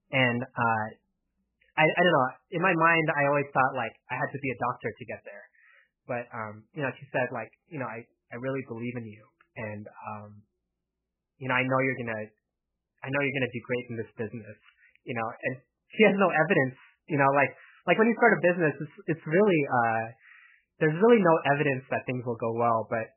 and, uh, I, I don't know, in my mind, I always thought like I had to be a doctor to get there, but, um, you know, she said like, you know, I, I really believe in you and, um you know i know you're gonna i know you're gonna do great in this business you know and she has no evidence you know like like when you start a business it's it's really uh there's really no evidence that things will go well but